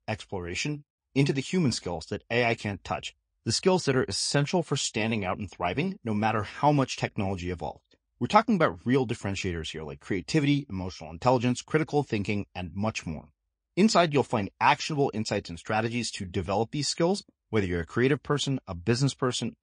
exploration into the human skills that AI can't touch, the skills that are essential for standing out and thriving, no matter how much technology evolves. We're talking about real differentiators here like creativity, emotional intelligence, critical thinking, and much more. Inside, you'll find actionable insights and strategies to develop these skills, whether you're a creative person, a business person,